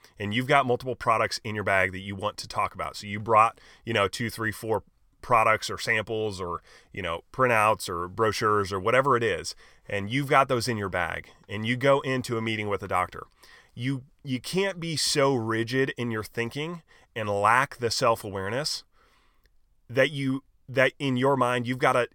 and you've got multiple products in your bag that you want to talk about so you brought you know two three four products or samples or you know printouts or brochures or whatever it is and you've got those in your bag and you go into a meeting with a doctor you you can't be so rigid in your thinking and lack the self-awareness that you that in your mind you've got to